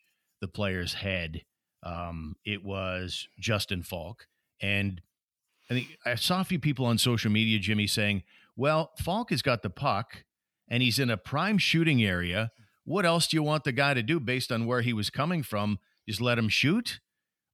the player's head um, it was justin falk and i think i saw a few people on social media jimmy saying well falk has got the puck and he's in a prime shooting area what else do you want the guy to do based on where he was coming from just let him shoot,